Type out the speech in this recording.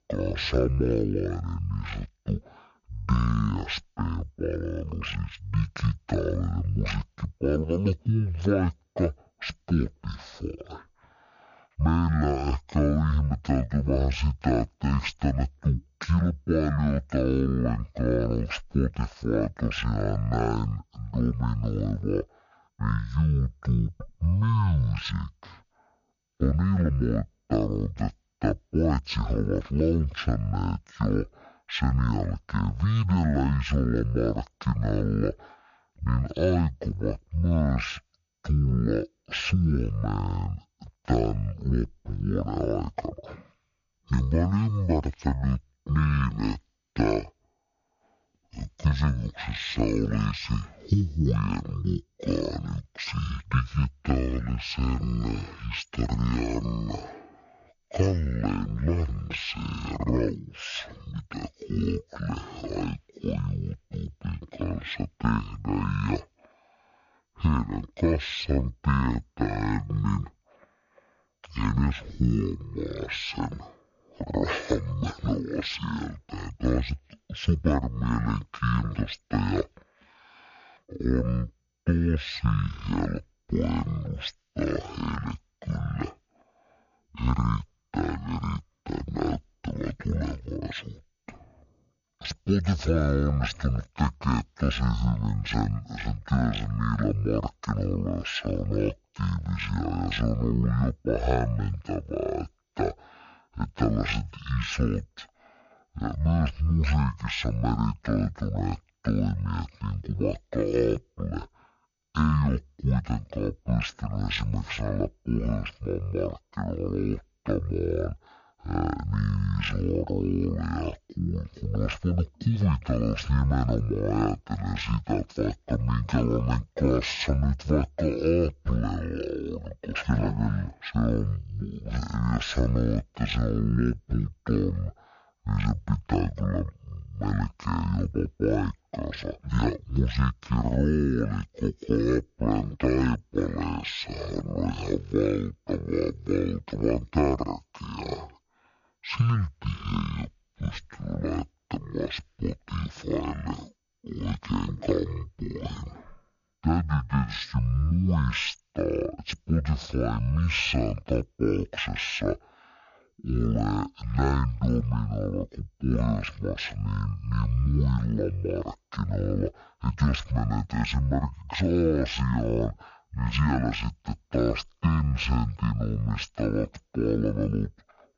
samanlainen niin sanottu DSP-palvelu, siis digitaalinen musiikkipalvelu kuin vaikka Spotify meillä ehkä on ihmetelty vähän sitä, että eikö tänne tule kilpailijoita ollenkaan, onko Spotify tosiaan näin dominoiva, niin YouTube Music on ilmoittanut, että paitsi he ovat launchanneet jo sen jälkeen viidellä isolla markkinalla, niin aikovat myös tulla Suomeen tämän loppuvuoden aikana. Niin mä olen ymmärtänyt niin, että kysymyksessä olisi huhujen mukaan yksi digitaalisen historian kalleen lanseeraus, mitä Google aikoo YouTuben kanssa tehdä ja heidän kassan tietäen, niin ei edes huomaa sen rahan sieltä. Ja tämä on super ja on tosi helppo ennustaa heille kyllä erittäin, erittäin näyttävä tulevaisuutta. Spotify on onnistunut tekemään tosi hyvin sen, sen työnsä niillä markkinoilla, joissa on aktiivisia ja se on ollut jopa hämmentävää, että, että tällaiset isot ja myös musiikissa meritoituneet toimijat, niin kuin vaikka Apple, ei ole kuitenkaan pystynyt esimerkiksi näillä Pohjoismaan markkinoilla ottamaan niin isoa roolia kuin, kun olisi voinut kuvitella, jos nimenomaan ajatellen sitä, että vaikka minkälainen kassa nyt vaikka Applella on, koska kyllä, kyllä. Se on, jos sanoo, että se on loputon, niin se pitää kyllä melkein jopa paikkansa. Ja musiikin rooli koko Applen taipaleessahan on ihan valtavaa, valtavan tärkeä. Silti he ei ole pystyneet laittamaan Spotifylle oikein kampoihin. Täytyy tietysti muistaa, että Spotify missään tapauksessa – ole näin dominoiva kuin Pohjoismaissa niin, niin, muilla markkinoilla. Että jos menet esimerkiksi Aasiaan, niin siellä sitten taas Tencentin omistavat palvelut